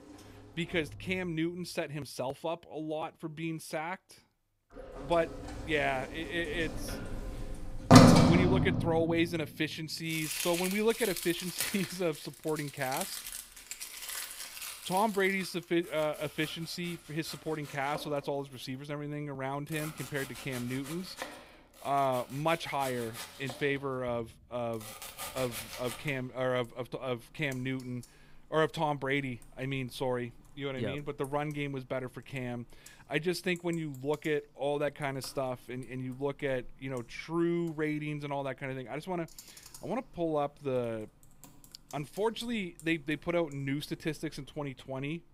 because Cam Newton set himself up a lot for being sacked. But yeah, it, it, it's when you look at throwaways and efficiencies. So when we look at efficiencies of supporting cast, Tom Brady's uh, efficiency for his supporting cast, so that's all his receivers and everything around him compared to Cam Newton's. Uh, much higher in favor of, of, of, of cam or of, of, of cam Newton or of Tom Brady. I mean, sorry, you know what I yep. mean? But the run game was better for cam. I just think when you look at all that kind of stuff and, and you look at, you know, true ratings and all that kind of thing, I just want to, I want to pull up the. Unfortunately they, they put out new statistics in 2020,